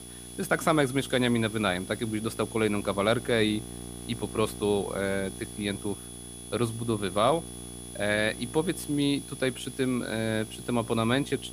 To jest tak samo jak z mieszkaniami na wynajem, tak? Jakbyś dostał kolejną kawalerkę i, i po prostu e, tych klientów rozbudowywał. I powiedz mi tutaj przy tym przy tym aponamencie, czy